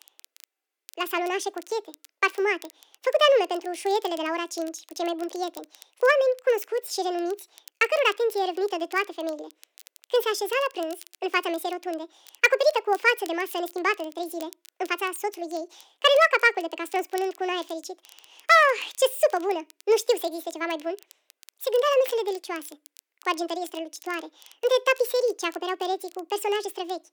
La salonașe cochete, parfumate, făcute anume pentru șuietele de la ora 5, cu cei mai buni prieteni, cu oameni cunoscuți și renumiți, a căror atenție rănită de toate femeile. Când se așeza la prânz, în fața mesei rotunde, acoperită cu o față de masă neschimbată de trei zile, în fața soțului ei, care lua capacul de pe castron spunând cu un aer fericit: Oh, ce supă bună! Nu știu să existe ceva mai bun! Se gândea la mesele delicioase, cu argintărie strălucitoare între tapiserii ce acopereau pereții cu personaje străvechi